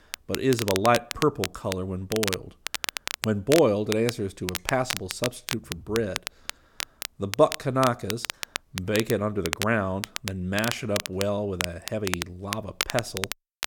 but is of a light purple color when boiled when boiled it answers to a passable substitute for bread the buck kanakas Bake it under the ground, then mash it up well with a heavy lava pestle,